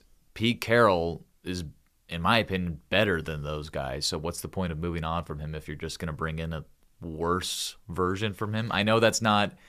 Pete Carroll is, in my opinion, better than those guys. So what's the point of moving on from him if you're just going to bring in a worse version from him? I know that's not